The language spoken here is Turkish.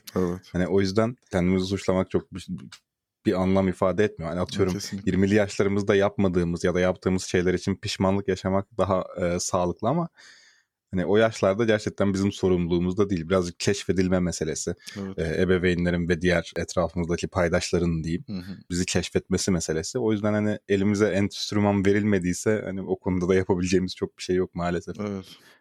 Evet. Hani o yüzden kendimizi suçlamak çok bir, bir anlam ifade etmiyor. Hani atıyorum Kesinlikle. 20'li yaşlarımızda yapmadığımız ya da yaptığımız şeyler için pişmanlık yaşamak daha e, sağlıklı ama Hani o yaşlarda gerçekten bizim sorumluluğumuz da değil. Birazcık keşfedilme meselesi. Evet. Ee, ebeveynlerin ve diğer etrafımızdaki paydaşların diyeyim. Hı hı. Bizi keşfetmesi meselesi. O yüzden hani elimize enstrüman verilmediyse hani o konuda da yapabileceğimiz çok bir şey yok maalesef. Evet.